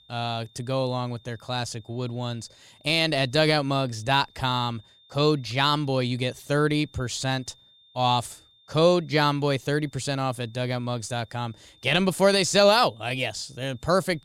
uh, to go along with their classic wood ones. And at dugoutmugs.com, code JOMBOY, you get 30% off. Code Johnboy, 30% off at dugoutmugs.com. Get them before they sell out, I guess. They're the perfect